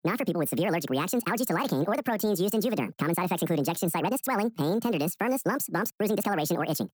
Not for people with severe allergic reactions, allergies to lidocaine or the proteins used in Juvederm. Common side effects include injection site redness, swelling, pain, tenderness, firmness, lumps, bumps, bruising, discoloration or itching.